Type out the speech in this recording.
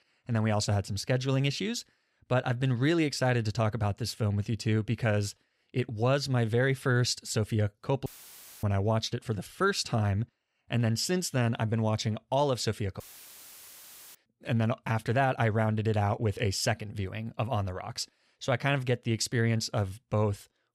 and then we also had some scheduling issues. But I've been really excited to talk about this film with you two because it was my very first Sofia Coppola when I watched it for the first time, and then since then I've been watching all of Sofia Coppola's and then after that i rounded it out with a second viewing of on the rocks so i kind of get the experience of both